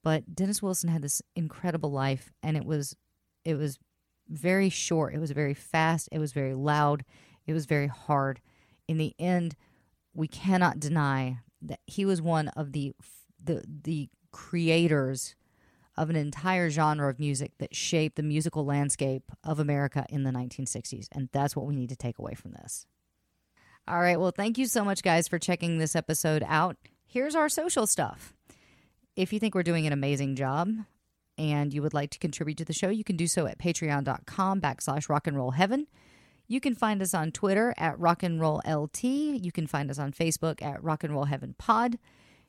but dennis wilson had this incredible life and it was it was very short it was very fast it was very loud it was very hard in the end we cannot deny that he was one of the the the creators of an entire genre of music that shaped the musical landscape of America in the 1960s, and that's what we need to take away from this. All right, well, thank you so much, guys, for checking this episode out. Here's our social stuff. If you think we're doing an amazing job, and you would like to contribute to the show, you can do so at Patreon.com backslash Rock and Roll Heaven. You can find us on Twitter at rock and roll LT. You can find us on Facebook at Rock and Roll Heaven Pod.